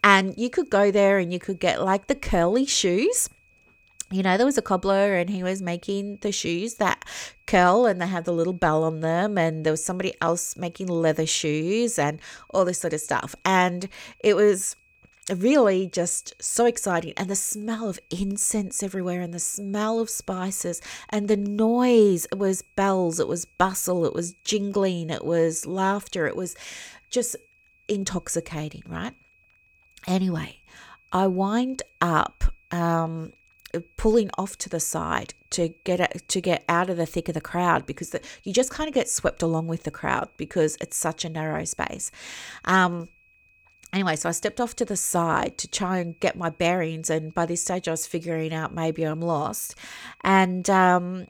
And you could go there and you could get like the curly shoes. You know, there was a cobbler and he was making the shoes that curl and they had the little bell on them. And there was somebody else making leather shoes and all this sort of stuff. And it was really just so exciting. And the smell of incense everywhere and the smell of spices and the noise it was bells, it was bustle, it was jingling, it was laughter, it was just intoxicating, right? Anyway, I wind up. Um, pulling off to the side to get it to get out of the thick of the crowd because the, you just kind of get swept along with the crowd because it's such a narrow space um anyway so i stepped off to the side to try and get my bearings and by this stage i was figuring out maybe i'm lost and um